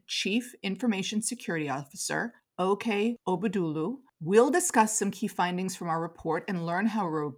Chief Information Security Officer, OK Obudulu, We'll discuss some key findings from our report and learn how a